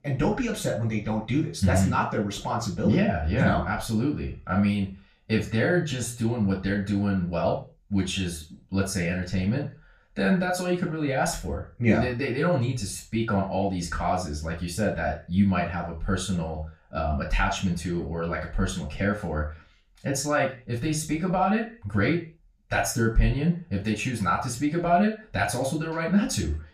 And don't be upset when they don't do this. Mm-hmm. That's not their responsibility. Yeah. Yeah. You know? Absolutely. I mean, if they're just doing what they're doing well, which is, let's say, entertainment then that's all you could really ask for yeah. they, they, they don't need to speak on all these causes like you said that you might have a personal um, attachment to or like a personal care for it's like if they speak about it great that's their opinion if they choose not to speak about it that's also their right not to